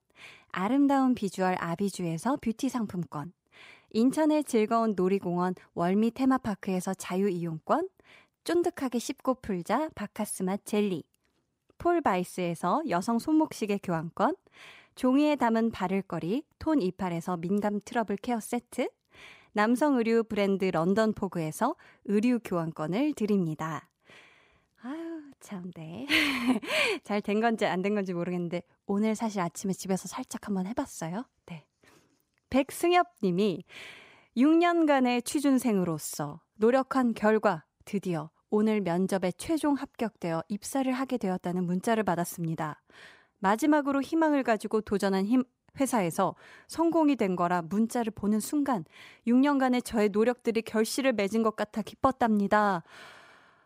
아름다운 비주얼 아비주에서 뷰티 상품권, 인천의 즐거운 놀이공원 월미 테마파크에서 자유 이용권, 쫀득하게 씹고 풀자 바카스맛 젤리, 폴바이스에서 여성 손목 시계 교환권, 종이에 담은 바를거리 톤 이팔에서 민감 트러블 케어 세트, 남성 의류 브랜드 런던포그에서 의류 교환권을 드립니다. 참, 네. 잘된 건지 안된 건지 모르겠는데, 오늘 사실 아침에 집에서 살짝 한번 해봤어요. 네. 백승엽 님이, 6년간의 취준생으로서 노력한 결과, 드디어 오늘 면접에 최종 합격되어 입사를 하게 되었다는 문자를 받았습니다. 마지막으로 희망을 가지고 도전한 회사에서 성공이 된 거라 문자를 보는 순간, 6년간의 저의 노력들이 결실을 맺은 것 같아 기뻤답니다.